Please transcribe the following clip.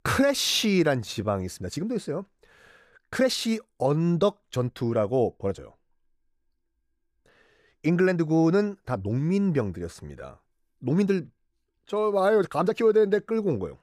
크래쉬란 지방이 있습니다. 지금도 있어요. 크래쉬 언덕 전투라고 벌어져요. 잉글랜드군은 다 농민병들이었습니다. 농민들, 저거 봐요. 감자 키워야 되는데 끌고 온 거예요.